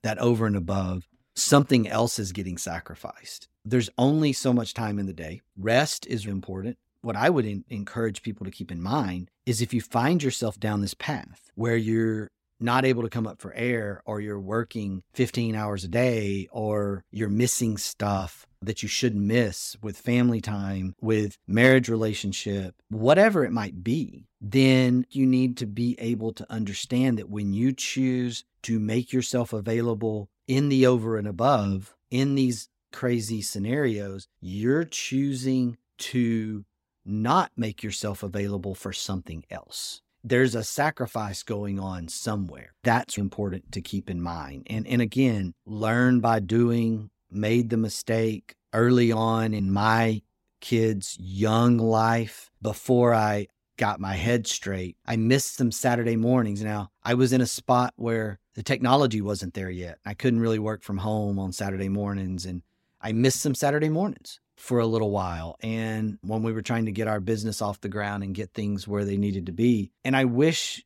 that over and above, something else is getting sacrificed. There's only so much time in the day. Rest is important. What I would in- encourage people to keep in mind is if you find yourself down this path where you're not able to come up for air or you're working 15 hours a day or you're missing stuff. That you shouldn't miss with family time, with marriage, relationship, whatever it might be, then you need to be able to understand that when you choose to make yourself available in the over and above, in these crazy scenarios, you're choosing to not make yourself available for something else. There's a sacrifice going on somewhere. That's important to keep in mind. And, and again, learn by doing. Made the mistake early on in my kid's young life before I got my head straight. I missed some Saturday mornings. Now, I was in a spot where the technology wasn't there yet. I couldn't really work from home on Saturday mornings. And I missed some Saturday mornings for a little while. And when we were trying to get our business off the ground and get things where they needed to be, and I wish